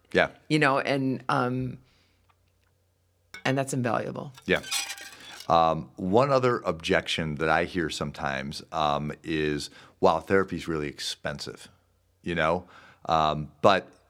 Yeah. You know and um and that's invaluable. Yeah. Um, one other objection that i hear sometimes um, is, while therapy is really expensive, you know, um, but